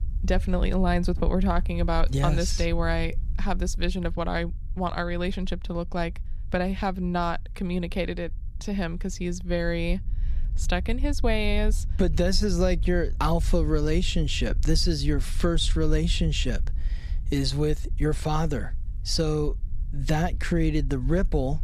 definitely aligns with what we're talking about yes. on this day where i have this vision of what i want our relationship to look like but i have not communicated it to him because he is very stuck in his ways but this is like your alpha relationship this is your first relationship is with your father so that created the ripple